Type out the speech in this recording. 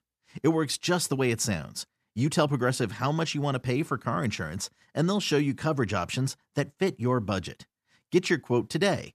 It works just the way it sounds. You tell Progressive how much you want to pay for car insurance, and they'll show you coverage options that fit your budget. Get your quote today